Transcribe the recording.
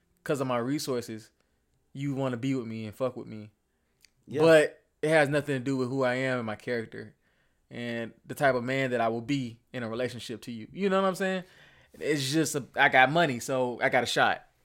of my resources, you want to be with me and fuck with me. Yep. But it has nothing to do with who I am and my character and the type of man that I will be in a relationship to you. You know what I'm saying? It's just, a, I got money, so I got a shot.